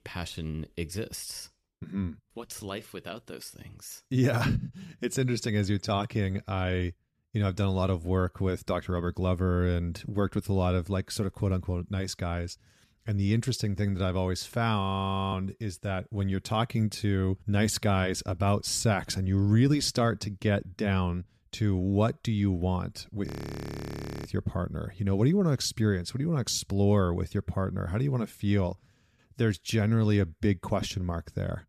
passion exists. Mm-hmm. What's life without those things? Yeah, it's interesting as you're talking, I you know I've done a lot of work with Dr. Robert Glover and worked with a lot of like sort of quote unquote nice guys. And the interesting thing that I've always found is that when you're talking to nice guys about sex and you really start to get down to what do you want with your partner? You know, what do you want to experience? What do you want to explore with your partner? How do you want to feel? There's generally a big question mark there,